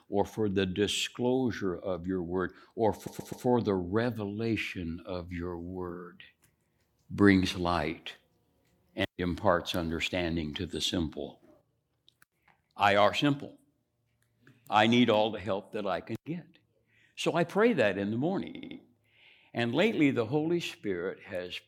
or for the disclosure of your word, or for the revelation of your word, brings light and imparts understanding to the simple. I are simple. I need all the help that I can get. So I pray that in the morning. And lately, the Holy Spirit has